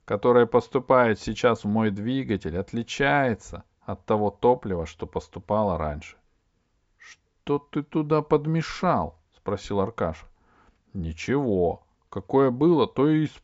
которое поступает сейчас в мой двигатель, отличается от того топлива, что поступало раньше. Что ты туда подмешал? спросил Аркаша. Ничего. Какое было, то и